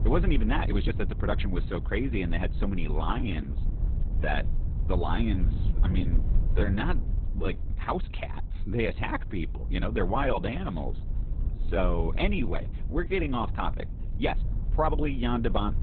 It wasn't even that. It was just that the production was so crazy and they had so many lions that the lions, I mean, they're not like house cats. They attack people, you know, they're wild animals. So, anyway, we're getting off topic. Yes, probably Jan de Bont